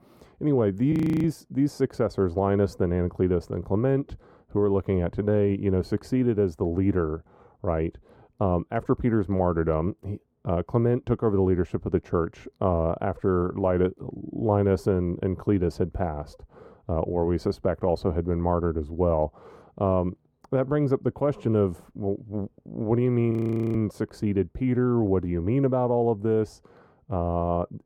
anyway these these successors linus then anacletus then clement who we're looking at today you know succeeded as the leader right um, after peter's martyrdom he, uh, clement took over the leadership of the church uh, after Lida, linus and, and cletus had passed uh, or we suspect also had been martyred as well um, that brings up the question of well, what do you mean succeeded peter what do you mean about all of this